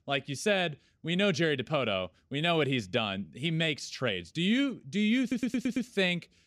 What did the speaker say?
like you said, we know Jerry Depoto. We know what he's done. He makes trades. Do you do you think